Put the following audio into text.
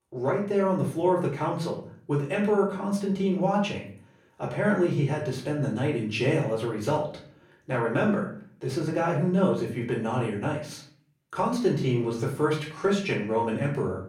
right there on the floor of the council, with Emperor Constantine watching. Apparently, he had to spend the night in jail as a result. Now, remember, this is a guy who knows if you've been naughty or nice. Constantine was the first Christian Roman emperor.